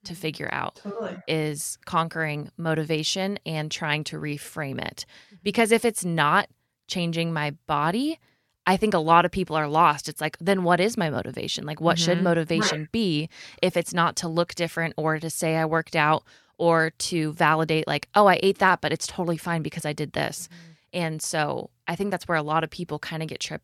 to figure out totally. is conquering motivation and trying to reframe it because if it's not changing my body. I think a lot of people are lost. It's like then what is my motivation? Like what mm-hmm. should motivation right. be if it's not to look different or to say I worked out or to validate like oh I ate that but it's totally fine because I did this. Mm-hmm. And so I think that's where a lot of people kind of get